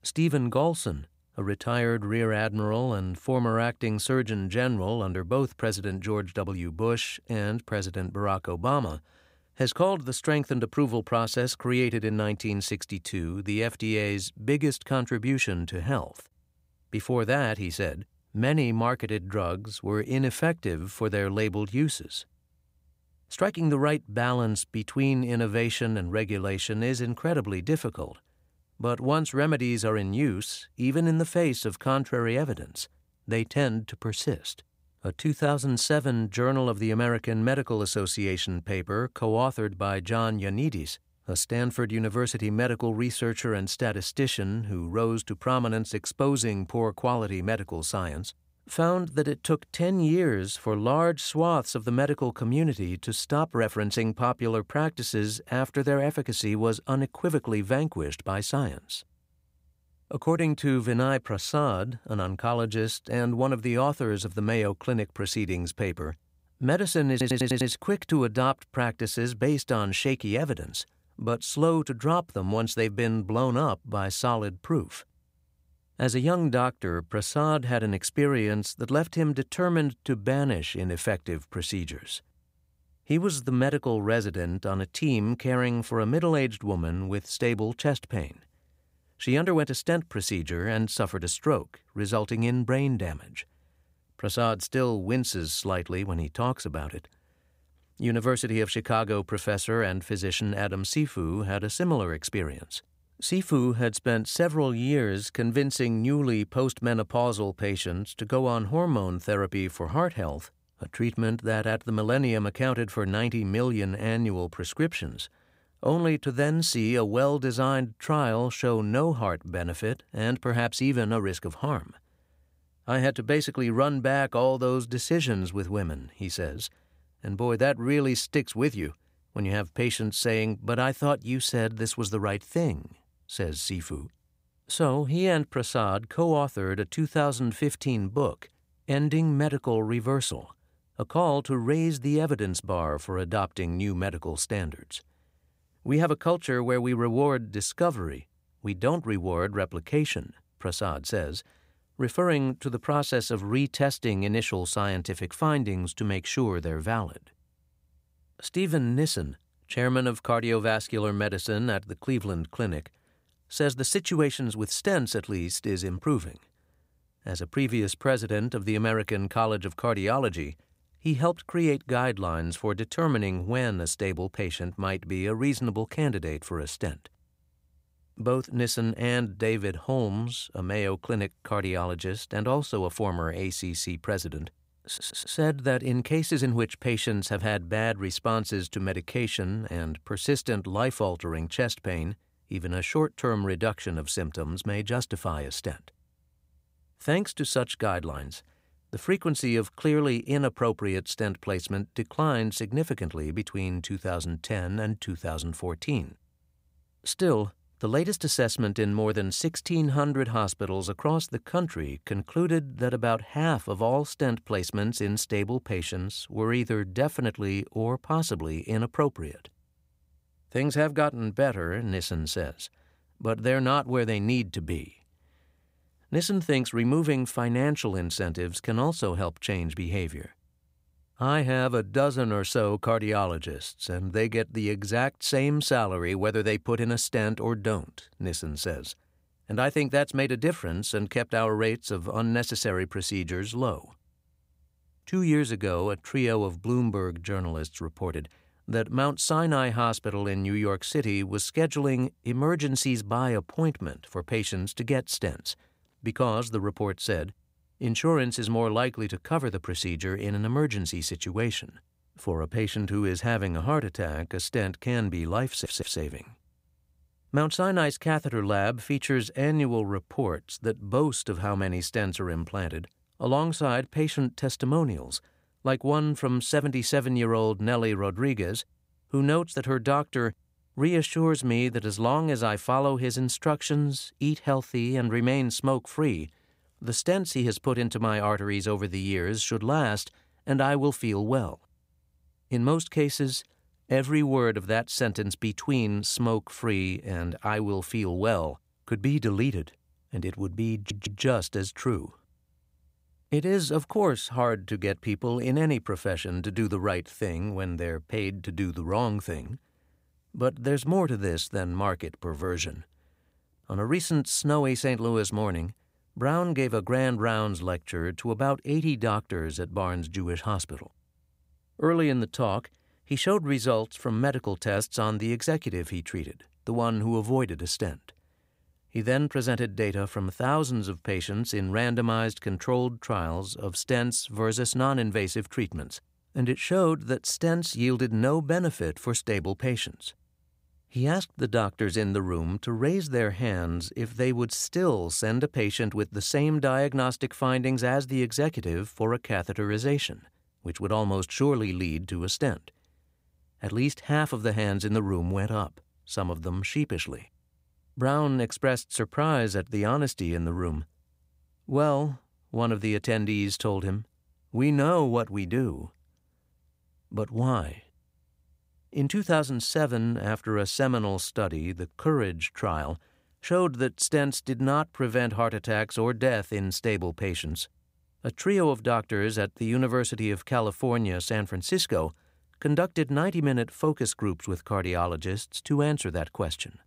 Stephen Galson, a retired Rear Admiral and former acting Surgeon General under both President George W. Bush and President Barack Obama, has called the strengthened approval process created in 1962 the FDA's biggest contribution to health. Before that, he said, many marketed drugs were ineffective for their labeled uses. Striking the right balance between innovation and regulation is incredibly difficult, but once remedies are in use, even in the face of contrary evidence, they tend to persist. A 2007 Journal of the American Medical Association paper, co authored by John Yanidis, a Stanford University medical researcher and statistician who rose to prominence exposing poor quality medical science, found that it took 10 years for large swaths of the medical community to stop referencing popular practices after their efficacy was unequivocally vanquished by science. According to Vinay Prasad, an oncologist and one of the authors of the Mayo Clinic Proceedings paper, medicine is quick to adopt practices based on shaky evidence, but slow to drop them once they've been blown up by solid proof. As a young doctor, Prasad had an experience that left him determined to banish ineffective procedures. He was the medical resident on a team caring for a middle aged woman with stable chest pain. She underwent a stent procedure and suffered a stroke, resulting in brain damage. Prasad still winces slightly when he talks about it. University of Chicago professor and physician Adam Sifu had a similar experience. Sifu had spent several years convincing newly postmenopausal patients to go on hormone therapy for heart health, a treatment that at the millennium accounted for 90 million annual prescriptions. Only to then see a well designed trial show no heart benefit and perhaps even a risk of harm. I had to basically run back all those decisions with women, he says. And boy, that really sticks with you when you have patients saying, But I thought you said this was the right thing, says Sifu. So he and Prasad co authored a 2015 book, Ending Medical Reversal, a call to raise the evidence bar for adopting new medical standards we have a culture where we reward discovery we don't reward replication prasad says referring to the process of retesting initial scientific findings to make sure they're valid. stephen nissen chairman of cardiovascular medicine at the cleveland clinic says the situations with stents at least is improving as a previous president of the american college of cardiology. He helped create guidelines for determining when a stable patient might be a reasonable candidate for a stent. Both Nissen and David Holmes, a Mayo Clinic cardiologist and also a former ACC president, said that in cases in which patients have had bad responses to medication and persistent life altering chest pain, even a short term reduction of symptoms may justify a stent. Thanks to such guidelines, the frequency of clearly inappropriate stent placement declined significantly between 2010 and 2014. Still, the latest assessment in more than 1,600 hospitals across the country concluded that about half of all stent placements in stable patients were either definitely or possibly inappropriate. Things have gotten better, Nissen says, but they're not where they need to be. Nissen thinks removing financial incentives can also help change behavior. I have a dozen or so cardiologists, and they get the exact same salary whether they put in a stent or don't, Nissen says. And I think that's made a difference and kept our rates of unnecessary procedures low. Two years ago, a trio of Bloomberg journalists reported that Mount Sinai Hospital in New York City was scheduling emergencies by appointment for patients to get stents. Because, the report said, insurance is more likely to cover the procedure in an emergency situation. For a patient who is having a heart attack, a stent can be life saving. Mount Sinai's Catheter Lab features annual reports that boast of how many stents are implanted, alongside patient testimonials, like one from 77 year old Nellie Rodriguez, who notes that her doctor, reassures me that as long as I follow his instructions, eat healthy, and remain smoke free, the stents he has put into my arteries over the years should last and I will feel well. In most cases, every word of that sentence between smoke free and I will feel well could be deleted and it would be just as true. It is, of course, hard to get people in any profession to do the right thing when they're paid to do the wrong thing. But there's more to this than market perversion. On a recent snowy St. Louis morning, Brown gave a Grand Rounds lecture to about 80 doctors at Barnes Jewish Hospital. Early in the talk, he showed results from medical tests on the executive he treated, the one who avoided a stent. He then presented data from thousands of patients in randomized controlled trials of stents versus noninvasive treatments, and it showed that stents yielded no benefit for stable patients. He asked the doctors in the room to raise their hands if they would still send a patient with the same diagnostic findings as the executive for a catheterization, which would almost surely lead to a stent. At least half of the hands in the room went up, some of them sheepishly. Brown expressed surprise at the honesty in the room. Well, one of the attendees told him, we know what we do. But why? In 2007, after a seminal study, the Courage trial, showed that stents did not prevent heart attacks or death in stable patients, a trio of doctors at the University of California, San Francisco conducted 90 minute focus groups with cardiologists to answer that question.